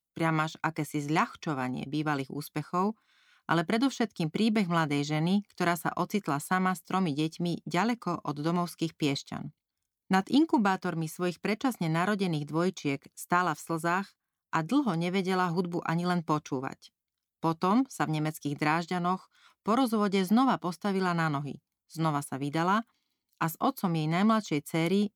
priama až akési zľahčovanie bývalých úspechov, ale predovšetkým príbeh mladej ženy, ktorá sa ocitla sama s tromi deťmi ďaleko od domovských piešťan. Nad inkubátormi svojich predčasne narodených dvojčiek stála v slzách a dlho nevedela hudbu ani len počúvať. Potom sa v nemeckých drážďanoch po rozvode znova postavila na nohy, znova sa vydala a s otcom jej najmladšej céry